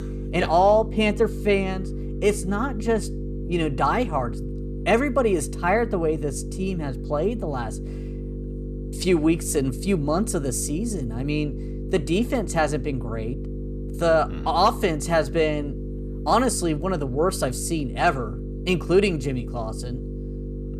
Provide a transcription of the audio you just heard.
and all Panther fans. It's not just, you know, diehards. Everybody is tired the way this team has played the last few weeks and few months of the season. I mean, the defense hasn't been great. The mm-hmm. offense has been honestly one of the worst I've seen ever, including Jimmy Clausen.